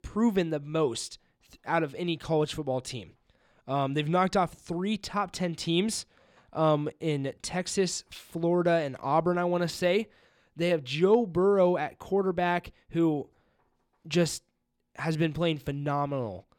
proven the most out of any college football team. Um, they've knocked off three top 10 teams um, in Texas, Florida, and Auburn, I want to say. They have Joe Burrow at quarterback, who just has been playing phenomenal